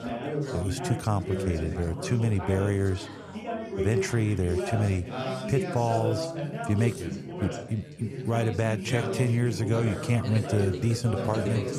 it was too complicated. there are too many barriers of entry there are too many pitfalls if you make if you, you, you write a bad check 10 years ago you can't rent a decent apartment